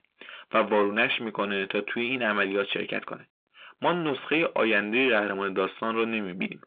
و وارونش میکنه تا توی این عملیات شرکت کنه ما نسخه آینده قهرمان داستان رو نمیبینیم